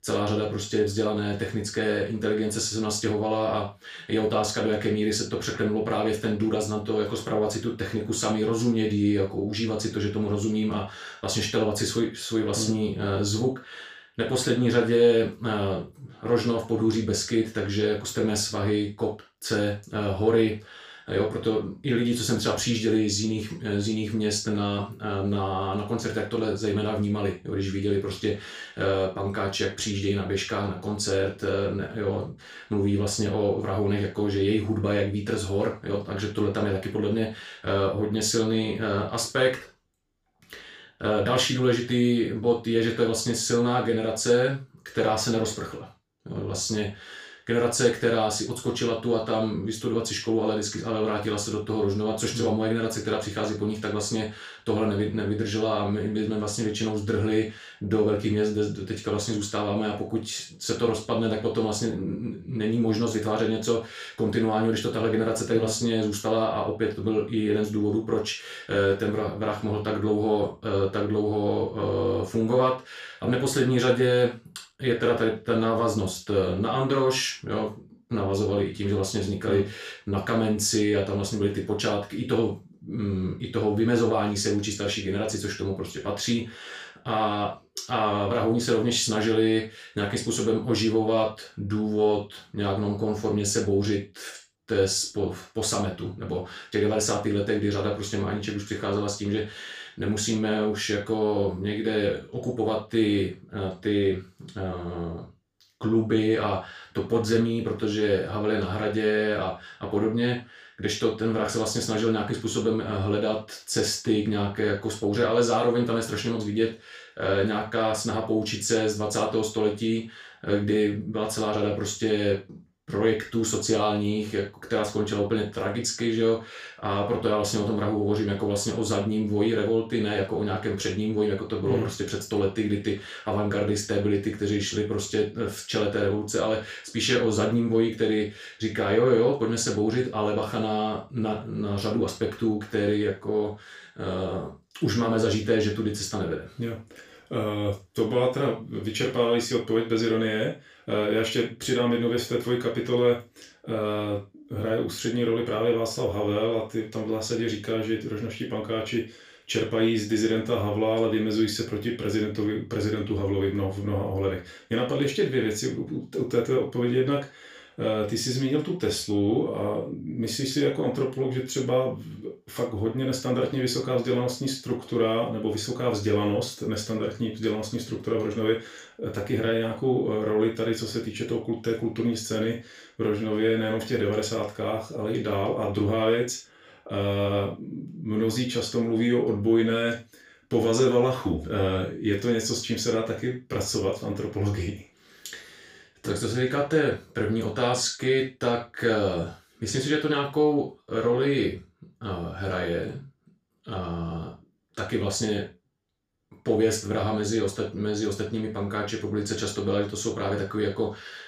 celá řada prostě vzdělané technické inteligence se sem nastěhovala a je otázka, do jaké míry se to překlenulo právě v ten důraz na to, jako zpravovat si tu techniku sami, rozumět jí, jako užívat si to, že tomu rozumím a vlastně štelovat si svůj, svůj vlastní hmm. zvuk. Neposlední řadě Rožnov, Podhůří, Beskyt, takže jako strmé svahy, kopce, hory, jo, proto i lidi, co sem třeba přijížděli z jiných, z jiných měst na, na, na koncert, jak tohle zejména vnímali, jo, když viděli prostě pankáči, jak přijíždějí na běžkách na koncert, jo, mluví vlastně o vrahůnech, jakože její hudba, je jak vítr z hor, jo, takže tohle tam je taky podle mě hodně silný aspekt. Další důležitý bod je, že to je vlastně silná generace, která se nerozprchla. Jo, vlastně generace, která si odskočila tu a tam vystudovat si školu, ale, vždy, ale vrátila se do toho Rožnova, což třeba moje generace, která přichází po nich, tak vlastně tohle nevydržela a my, my jsme vlastně většinou zdrhli do velkých měst, kde teďka vlastně zůstáváme a pokud se to rozpadne, tak potom vlastně není možnost vytvářet něco kontinuálního, když to tahle generace tak vlastně zůstala a opět to byl i jeden z důvodů, proč ten vrah mohl tak dlouho, tak dlouho fungovat. A v neposlední řadě je teda tady ta návaznost na Androš, navazovali i tím, že vlastně vznikali hmm. na Kamenci a tam vlastně byly ty počátky i toho, i toho vymezování se vůči starší generaci, což k tomu prostě patří. A, a se rovněž snažili nějakým způsobem oživovat důvod, nějak nonkonformně se bouřit v po, po sametu nebo v těch 90. letech, kdy řada prostě máníček už přicházela s tím, že nemusíme už jako někde okupovat ty ty uh, kluby a to podzemí, protože Havel je na hradě a, a podobně, kdežto ten vrah se vlastně snažil nějakým způsobem hledat cesty k nějaké jako spouře, ale zároveň tam je strašně moc vidět uh, nějaká snaha poučit se z 20. století, uh, kdy byla celá řada prostě projektů sociálních, jako, která skončila úplně tragicky, že jo? A proto já vlastně o tom vrahu hovořím jako vlastně o zadním voji revolty, ne jako o nějakém předním voji, jako to bylo hmm. prostě před stolety, kdy ty avantgardy stability, kteří šli prostě v čele té revoluce, ale spíše o zadním voji, který říká, jo, jo, jo, pojďme se bouřit, ale bacha na, na, na řadu aspektů, který jako uh, už máme zažité, že tudy cesta nevede. Jo. Uh to byla teda vyčerpávající odpověď bez ironie. Já ještě přidám jednu věc v té tvojí kapitole. Hraje ústřední roli právě Václav Havel a ty tam v zásadě říká, že rožnovští pankáči čerpají z dizidenta Havla, ale vymezují se proti prezidentovi, prezidentu Havlovi v mnoha, ohledech. Mě napadly ještě dvě věci u té tvé odpovědi. Jednak ty jsi zmínil tu Teslu a myslíš si jako antropolog, že třeba fakt hodně nestandardně vysoká vzdělanostní struktura nebo vysoká vzdělanost, nestandardní vzdělanostní struktura v Rožnově, taky hraje nějakou roli tady, co se týče toho, té kulturní scény v Rožnově, nejenom v těch devadesátkách, ale i dál. A druhá věc, mnozí často mluví o odbojné povaze Valachu. Je to něco, s čím se dá taky pracovat v antropologii? Tak co se týká té první otázky, tak myslím si, že to nějakou roli hraje, A taky vlastně, pověst Vraha mezi ostat, mezi ostatními pankáči publice často byla, že to jsou právě takový jako